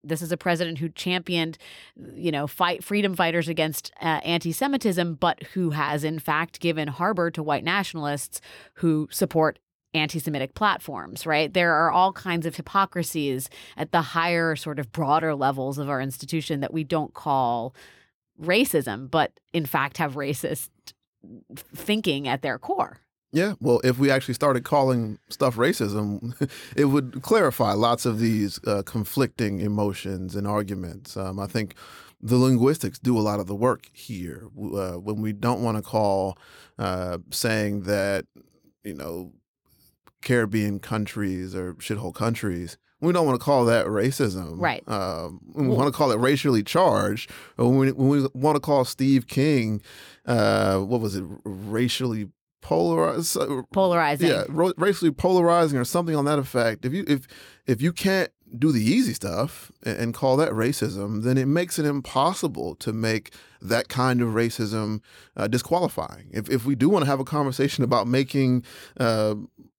This is a president who championed, you know, fight freedom fighters against uh, anti-Semitism, but who has, in fact, given harbor to white nationalists who support anti-Semitic platforms, right? There are all kinds of hypocrisies at the higher, sort of broader levels of our institution that we don't call racism, but, in fact, have racist thinking at their core yeah well if we actually started calling stuff racism it would clarify lots of these uh, conflicting emotions and arguments um, i think the linguistics do a lot of the work here uh, when we don't want to call uh, saying that you know caribbean countries or shithole countries we don't want to call that racism right um, we well, want to call it racially charged or when we, when we want to call steve king uh, what was it racially polarizing polarizing yeah racially polarizing or something on that effect if you if if you can't do the easy stuff and call that racism, then it makes it impossible to make that kind of racism uh, disqualifying. If, if we do want to have a conversation about making uh,